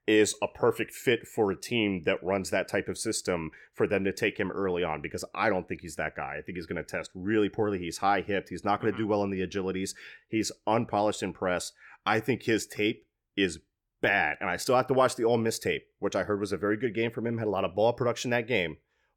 Is a perfect fit for a team that runs that type of system for them to take him early on because I don't think he's that guy. I think he's gonna test really poorly. He's high hipped, he's not gonna do well in the agilities, he's unpolished in press. I think his tape is bad. And I still have to watch the old miss tape, which I heard was a very good game from him, had a lot of ball production that game.